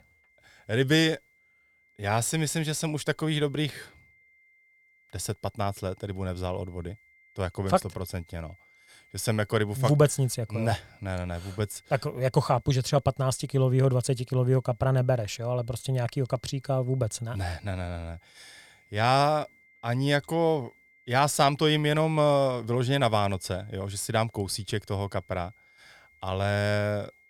Ryby, já si myslím, že jsem už takových dobrých 10-15 let rybu nevzal od vody. To jako bych stoprocentně, no že jsem jako rybu fakt... Vůbec nic jako? Je. Ne, ne, ne, ne vůbec. Tak jako chápu, že třeba 15 kilového, 20 kilového kapra nebereš, jo? ale prostě nějaký kapříka vůbec, ne? Ne, ne, ne, ne, Já ani jako... Já sám to jim jenom uh, vyloženě na Vánoce, jo? že si dám kousíček toho kapra, ale